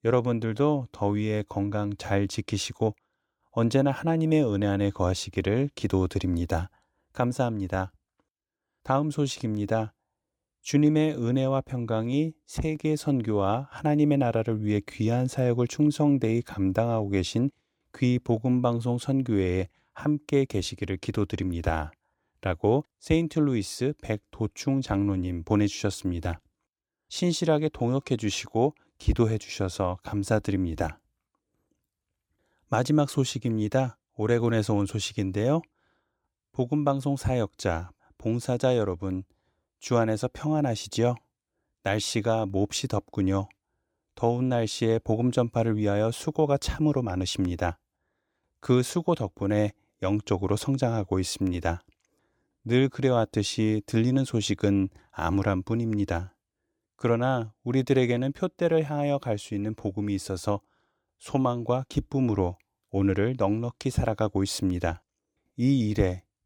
여러분들도 더위에 건강 잘 지키시고 언제나 하나님의 은혜 안에 거하시기를 기도드립니다. 감사합니다. 다음 소식입니다. 주님의 은혜와 평강이 세계 선교와 하나님의 나라를 위해 귀한 사역을 충성되이 감당하고 계신 귀 복음 방송 선교회에 함께 계시기를 기도드립니다라고 세인트 루이스 백도충 장로님 보내 주셨습니다. 신실하게 동역해 주시고 기도해 주셔서 감사드립니다. 마지막 소식입니다. 오레곤에서 온 소식인데요. 복음 방송 사역자, 봉사자 여러분 주 안에서 평안하시지요. 날씨가 몹시 덥군요. 더운 날씨에 복음 전파를 위하여 수고가 참으로 많으십니다. 그 수고 덕분에 영적으로 성장하고 있습니다. 늘 그래왔듯이 들리는 소식은 암울한 뿐입니다. 그러나 우리들에게는 표대를 향하여 갈수 있는 복음이 있어서 소망과 기쁨으로 오늘을 넉넉히 살아가고 있습니다. 이 일에